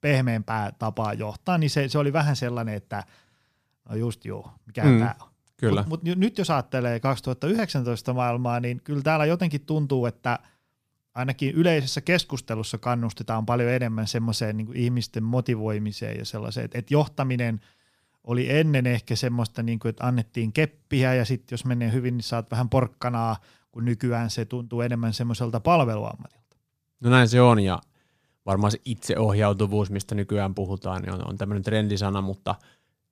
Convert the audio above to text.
pehmeämpää tapaa johtaa, niin se, se oli vähän sellainen, että no just joo, mikä mm. tämä on. Mutta mut, nyt jos ajattelee 2019 maailmaa, niin kyllä täällä jotenkin tuntuu, että Ainakin yleisessä keskustelussa kannustetaan paljon enemmän semmoiseen ihmisten motivoimiseen ja sellaiseen, että johtaminen oli ennen ehkä semmoista, että annettiin keppiä ja sitten jos menee hyvin, niin saat vähän porkkanaa, kun nykyään se tuntuu enemmän semmoiselta palveluammatilta. No näin se on ja varmaan se itseohjautuvuus, mistä nykyään puhutaan, on tämmöinen trendisana, mutta